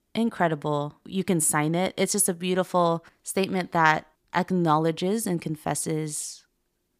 incredible. You can sign it. It's just a beautiful statement that acknowledges and confesses